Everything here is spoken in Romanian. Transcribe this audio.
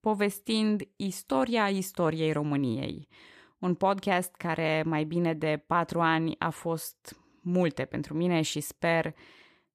povestind istoria istoriei României. Un podcast care mai bine de patru ani a fost multe pentru mine și sper